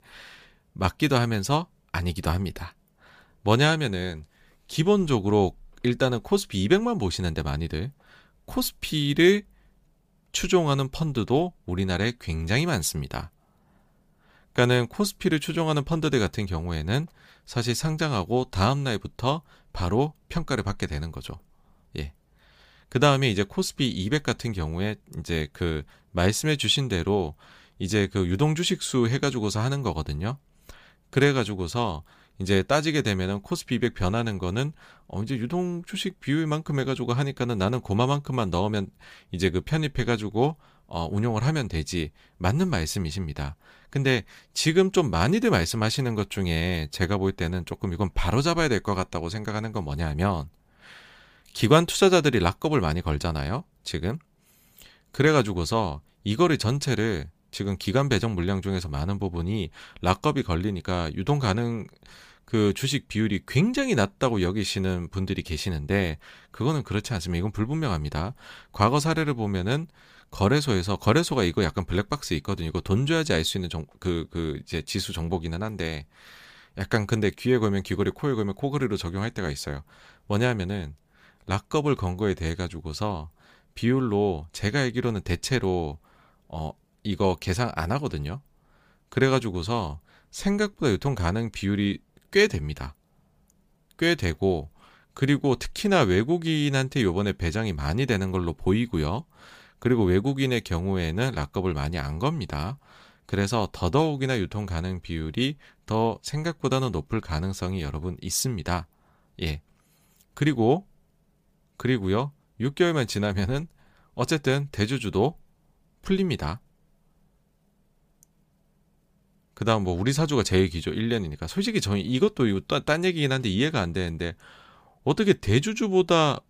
맞기도 하면서 아니기도 합니다. 뭐냐 하면은 기본적으로 일단은 코스피 200만 보시는데 많이들 코스피를 추종하는 펀드도 우리나라에 굉장히 많습니다. 그러니까는 코스피를 추종하는 펀드들 같은 경우에는 사실 상장하고 다음 날부터 바로 평가를 받게 되는 거죠. 예. 그 다음에 이제 코스피 200 같은 경우에 이제 그 말씀해주신 대로 이제 그 유동주식수 해가지고서 하는 거거든요. 그래가지고서 이제 따지게 되면 코스피 200 변하는 거는 어, 이제, 유동 주식 비율만큼 해가지고 하니까는 나는 고마만큼만 넣으면 이제 그 편입해가지고, 어, 운용을 하면 되지. 맞는 말씀이십니다. 근데 지금 좀 많이들 말씀하시는 것 중에 제가 볼 때는 조금 이건 바로 잡아야 될것 같다고 생각하는 건 뭐냐면 기관 투자자들이 락업을 많이 걸잖아요. 지금. 그래가지고서 이거를 전체를 지금 기관 배정 물량 중에서 많은 부분이 락업이 걸리니까 유동 가능, 그 주식 비율이 굉장히 낮다고 여기시는 분들이 계시는데 그거는 그렇지 않습니다. 이건 불분명합니다. 과거 사례를 보면은 거래소에서 거래소가 이거 약간 블랙박스 있거든요. 이거 돈줘야지알수 있는 그그 그 이제 지수 정보기는 한데 약간 근데 귀에 걸면 귀걸이, 코에 걸면 코걸이로 적용할 때가 있어요. 뭐냐면은 락업을 건거에 대해 가지고서 비율로 제가 알기로는 대체로 어 이거 계산안 하거든요. 그래가지고서 생각보다 유통 가능 비율이 꽤 됩니다. 꽤 되고 그리고 특히나 외국인한테 요번에 배장이 많이 되는 걸로 보이고요. 그리고 외국인의 경우에는 낙업을 많이 안 겁니다. 그래서 더더욱이나 유통 가능 비율이 더 생각보다는 높을 가능성이 여러분 있습니다. 예. 그리고 그리고요. 6개월만 지나면은 어쨌든 대주주도 풀립니다. 그 다음 뭐 우리 사주가 제일 기죠 1년이니까 솔직히 저는 이것도 이거 딴 얘기긴 한데 이해가 안 되는데 어떻게 대주주보다